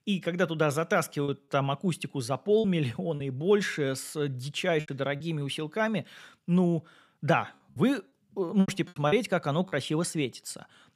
и когда туда затаскивают там акустику за полмиллиона и больше, с дичайше дорогими усилками, ну, да, вы можете посмотреть, как оно красиво светится.